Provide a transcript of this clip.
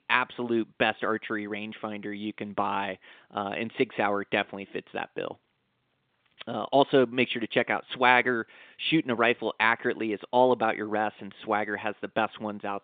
absolute best archery rangefinder you can buy, uh, and Sig Sauer definitely fits that bill. Uh, also, make sure to check out Swagger. Shooting a rifle accurately is all about your rest, and Swagger has the best ones out